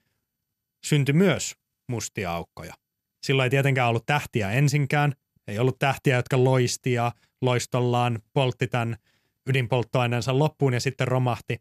syntyi myös mustia aukkoja. Sillä ei tietenkään ollut tähtiä ensinkään, ei ollut tähtiä, jotka loistia, loistollaan, poltti tämän ydinpolttoaineensa loppuun ja sitten romahti,